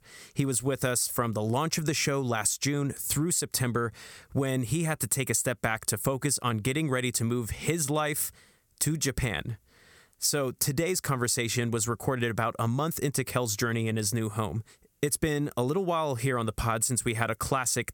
He was with us from the launch of the show last June through September when he had to take a step back to focus on getting ready to move his life to Japan. So today's conversation was recorded about a month into Kel's journey in his new home. It's been a little while here on the pod since we had a classic